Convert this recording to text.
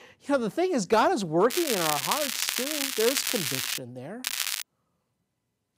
you know, the thing is, God is working in our hearts too. There's conviction there.